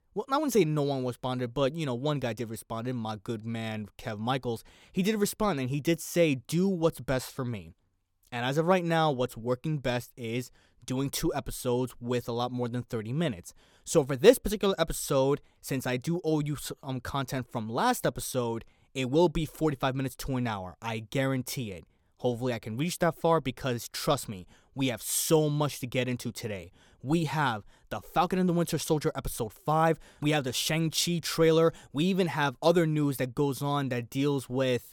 Well, I wouldn't say no one responded, but, you know, one guy did respond, my good man, Kevin Michaels. He did respond and he did say, do what's best for me. And as of right now, what's working best is doing two episodes with a lot more than 30 minutes. So for this particular episode, since I do owe you some content from last episode, it will be 45 minutes to an hour. I guarantee it. Hopefully, I can reach that far because trust me, we have so much to get into today. We have the Falcon and the Winter Soldier episode five. We have the Shang-Chi trailer. We even have other news that goes on that deals with